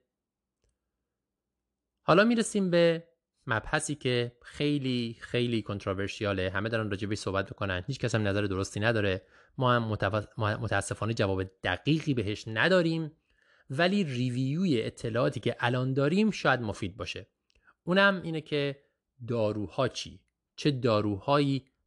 حالا میرسیم به مبحثی که خیلی خیلی کنتروورشیاله همه دارن راجع بهش صحبت میکنن هیچ کس هم نظر درستی نداره ما هم متف... متاسفانه جواب دقیقی بهش نداریم ولی ریویوی اطلاعاتی که الان داریم شاید مفید باشه اونم اینه که داروها چی؟ چه داروهایی